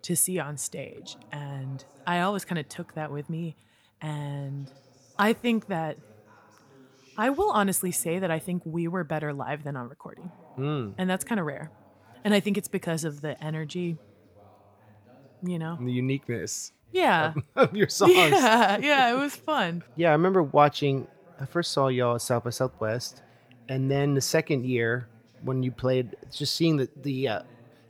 to see on stage. And I always kind of took that with me. And I think that. I will honestly say that I think we were better live than on recording, mm. and that's kind of rare. And I think it's because of the energy, you know, and the uniqueness. Yeah, of, of your songs. Yeah, yeah, it was fun. Yeah, I remember watching. I first saw y'all at South by Southwest, and then the second year when you played. Just seeing the the. Uh,